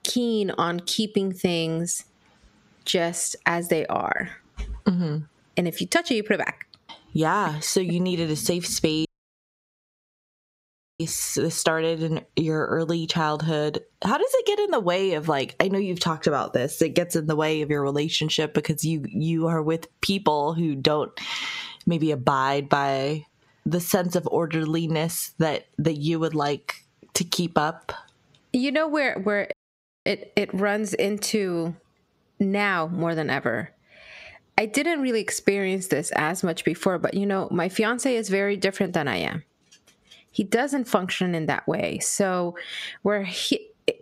keen on keeping things just as they are mm-hmm. and if you touch it you put it back yeah so you needed a safe space this started in your early childhood how does it get in the way of like i know you've talked about this it gets in the way of your relationship because you you are with people who don't maybe abide by the sense of orderliness that that you would like to keep up you know where where it, it runs into now more than ever i didn't really experience this as much before but you know my fiance is very different than i am he doesn't function in that way. So, where he